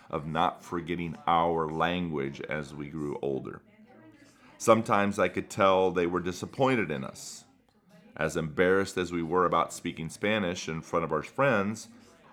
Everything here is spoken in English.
of not forgetting our language as we grew older. Sometimes I could tell they were disappointed in us. As embarrassed as we were about speaking Spanish in front of our friends,